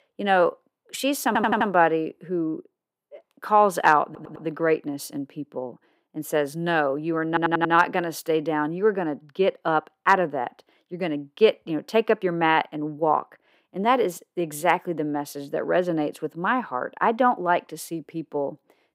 you know, she's somebody who calls out the greatness in people and says, "No, you are not going to stay down. You are going to get up out of that. You're going to get, you know, take up your mat and walk." and that is exactly the message that resonates with my heart i don't like to see people